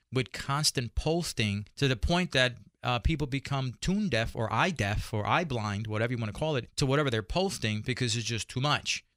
with constant posting to the point that uh, people become tune deaf or eye deaf or eye blind, whatever you want to call it, to whatever they're posting because it's just too much